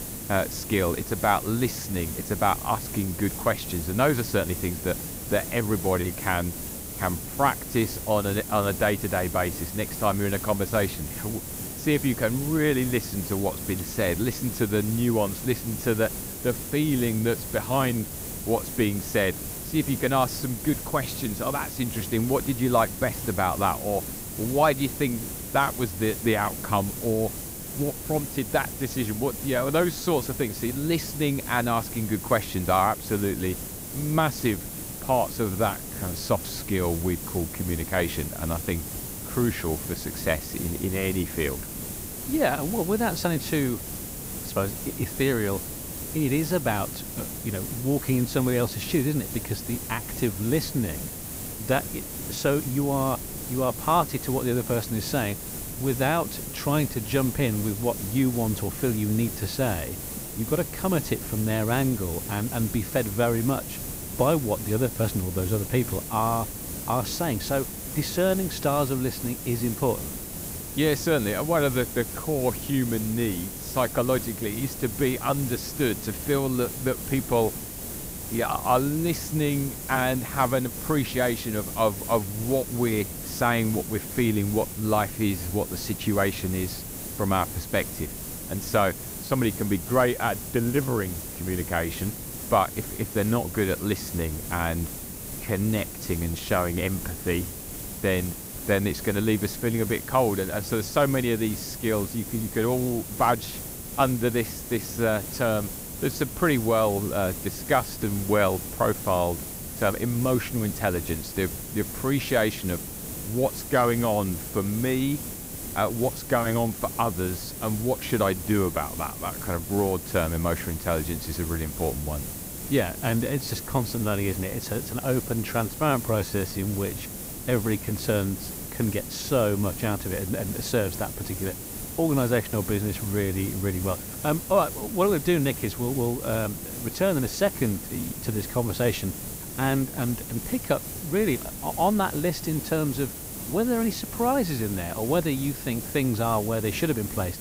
uh, skill it's about listening it's about asking good questions and those are certainly things that that everybody can can practice on a, on a day-to-day basis next time you're in a conversation see if you can really listen to what's been said listen to the nuance listen to the the feeling that's behind what's being said see if you can ask some good questions oh that's interesting what did you like best about that or why do you think that was the the outcome or what prompted that decision? What, yeah, you know, those sorts of things. See, listening and asking good questions are absolutely massive parts of that kind of soft skill we'd call communication, and I think crucial for success in, in any field. Yeah, and well, without sounding too, I suppose, ethereal, it is about uh, you know walking in somebody else's shoes, isn't it? Because the active listening that so you are you are party to what the other person is saying. Without trying to jump in with what you want or feel you need to say, you've got to come at it from their angle and, and be fed very much by what the other person or those other people are are saying. So, discerning stars of listening is important. Yeah, certainly. One of the, the core human needs psychologically is to be understood, to feel that, that people. Yeah, are listening and have an appreciation of, of of what we're saying, what we're feeling, what life is, what the situation is from our perspective. And so, somebody can be great at delivering communication, but if, if they're not good at listening and connecting and showing empathy, then then it's going to leave us feeling a bit cold. And, and so, there's so many of these skills you could, you could all badge under this this uh, term. It's a pretty well uh, discussed and well profiled term, emotional intelligence, the, the appreciation of what's going on for me, uh, what's going on for others, and what should I do about that. That kind of broad term, emotional intelligence, is a really important one. Yeah, and it's just constant learning, isn't it? It's, a, it's an open, transparent process in which everybody concerned can get so much out of it and, and it serves that particular Organizational business really, really well. Um, all right, what I'm going to do, Nick, is we'll we we'll, um, return in a second to this conversation, and and and pick up really on that list in terms of whether there are any surprises in there, or whether you think things are where they should have been